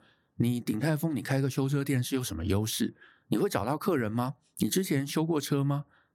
？你顶泰丰你开个修车店是有什么优势？你会找到客人吗？你之前修过车吗